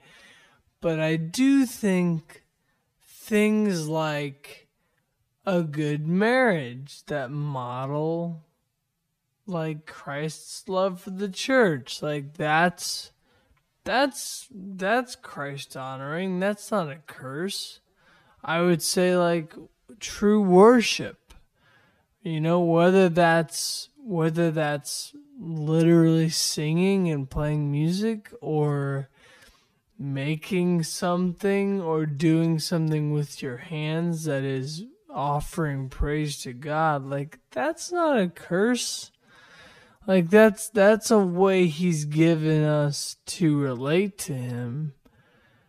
but i do think things like a good marriage that model like christ's love for the church like that's that's that's christ honoring that's not a curse i would say like true worship you know whether that's whether that's literally singing and playing music or making something or doing something with your hands that is offering praise to God. Like that's not a curse. Like that's that's a way he's given us to relate to him.